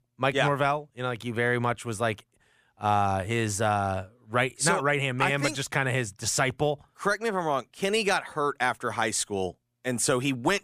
Mike yeah. Norvell. You know, like he very much was like uh, his uh, Right so not right hand man, think, but just kind of his disciple. Correct me if I'm wrong, Kenny got hurt after high school and so he went